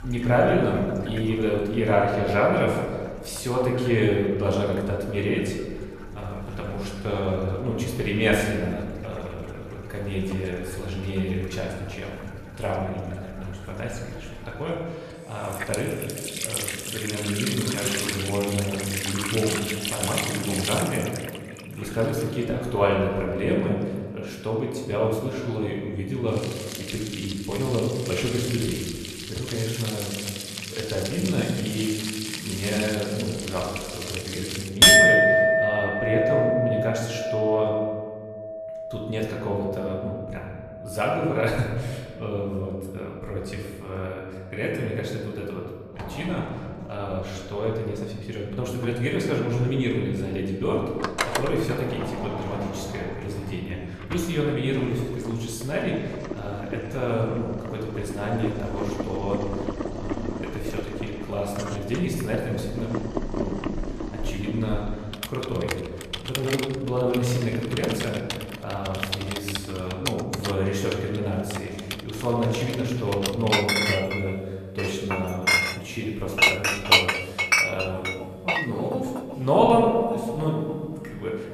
неправильным, и вот эта вот иерархия жанров все-таки должна как-то отмереть. Потому что, ну, чисто ремесленно, как бы комедия сложнее часто, чем драма или, не научная фантастика или что-то такое. А во-вторых, в современном мире, мне кажется, уже можно в любом формате, в любом жанре высказываться на какие-то актуальные проблемы, чтобы тебя услышало и увидела и поняла большое количество людей. Поэтому, конечно это обидно, и мне, ну, жалко, что Грету Герк не номинировали. А, при этом, мне кажется, что тут нет какого-то, ну, прям заговора вот, против э, Грета. Мне кажется, это вот эта вот причина, а, что это не совсем серьезно. Потому что Грету Герк, скажем, уже номинировали за Леди Берт, которая все-таки типа драматическое произведение. Плюс ее номинировали все-таки за лучший сценарий. А, это, ну, какое-то признание того, что... Uh, это все-таки классное произведение, и сценарий там действительно, ну, очевидно, крутой. В этом году была довольно сильная конкуренция uh, в связи с, uh, ну, в режиссерской номинации и, условно, очевидно, что Нолана туда бы точно включили просто потому, что uh, Он ну, Нолан? Ф- Нолан, ну, как бы uh,